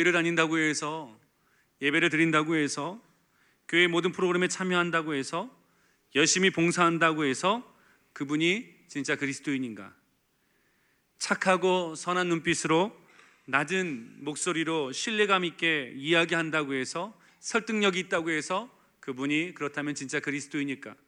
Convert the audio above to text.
다닌다고 해서 예배를 드린다고 해서. 교회 모든 프로그램에 참여한다고 해서, 열심히 봉사한다고 해서, 그분이 진짜 그리스도인인가? 착하고 선한 눈빛으로, 낮은 목소리로 신뢰감 있게 이야기한다고 해서, 설득력이 있다고 해서, 그분이 그렇다면 진짜 그리스도이니까?